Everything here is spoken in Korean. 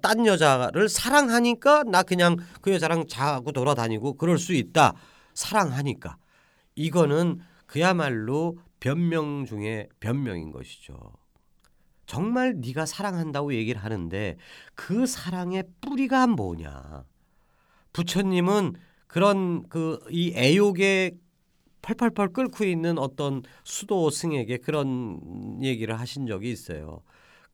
여자를 사랑하니까 나 그냥 그 여자랑 자고 돌아다니고 그럴 수 있다 사랑하니까 이거는 그야말로 변명 중에 변명인 것이죠. 정말 네가 사랑한다고 얘기를 하는데 그 사랑의 뿌리가 뭐냐 부처님은 그런 그이 애욕의 팔팔팔 끌고 있는 어떤 수도승에게 그런 얘기를 하신 적이 있어요.